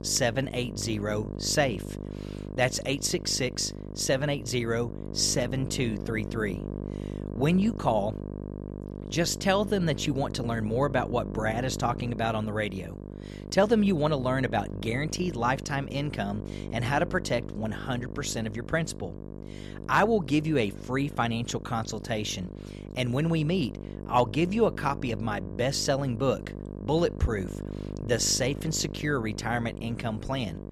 780 SAFE. That's 866 780 7233. When you call, just tell them that you want to learn more about what Brad is talking about on the radio. Tell them you want to learn about guaranteed lifetime income and how to protect 100% of your principal. I will give you a free financial consultation, and when we meet, I'll give you a copy of my best selling book, Bulletproof The Safe and Secure Retirement Income Plan.